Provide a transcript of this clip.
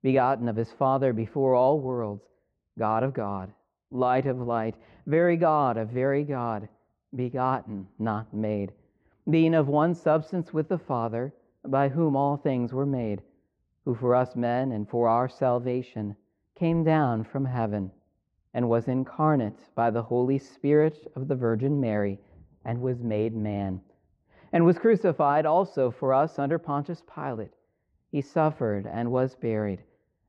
begotten of his Father before all worlds, God of God, light of light, very God of very God, begotten, not made, being of one substance with the Father, by whom all things were made, who for us men and for our salvation came down from heaven, and was incarnate by the Holy Spirit of the Virgin Mary, and was made man, and was crucified also for us under Pontius Pilate. He suffered and was buried.